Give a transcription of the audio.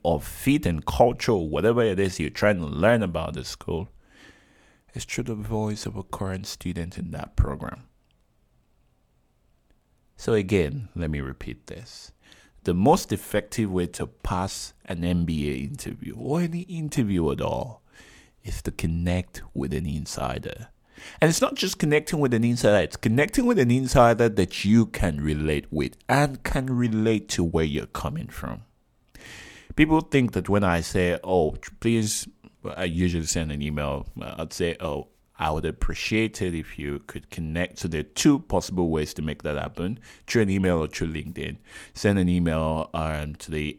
of fit and culture, whatever it is you're trying to learn about the school, is through the voice of a current student in that program. So, again, let me repeat this the most effective way to pass an MBA interview or any interview at all is to connect with an insider. And it's not just connecting with an insider, it's connecting with an insider that you can relate with and can relate to where you're coming from. People think that when I say, Oh, please, I usually send an email, I'd say, Oh, I would appreciate it if you could connect. So there are two possible ways to make that happen through an email or through LinkedIn. Send an email um, to the